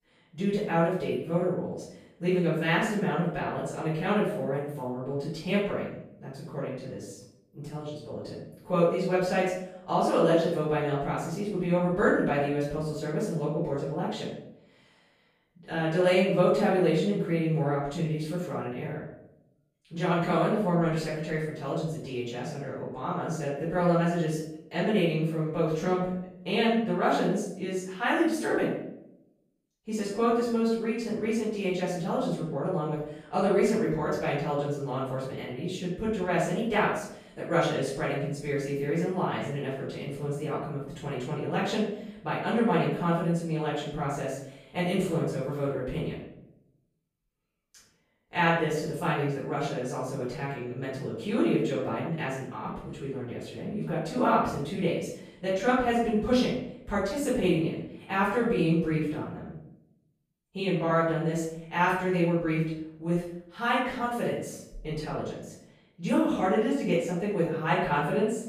due to out of date voter rolls. Leaving a vast amount of ballots unaccounted for and vulnerable to tampering. That's according to this intelligence bulletin. Quote These websites also allege that vote by mail processes would be overburdened by the U.S. Postal Service and local boards of election, uh, delaying vote tabulation and creating more opportunities for fraud and error. John Cohen, the former undersecretary for intelligence at DHS under Obama, said the parallel messages emanating from both Trump and the Russians is highly disturbing he says, quote, this most recent dhs intelligence report, along with other recent reports by intelligence and law enforcement entities, should put to rest any doubts that russia is spreading conspiracy theories and lies in an effort to influence the outcome of the 2020 election by undermining confidence in the election process and influence over voter opinion. add this to the findings that russia is also attacking the mental acuity of joe biden as an op, which we learned yesterday. you've got two ops in two days that trump has been pushing, participating in, after being briefed on them. He and Barr have done this after they were briefed with high confidence intelligence. Do you know how hard it is to get something with high confidence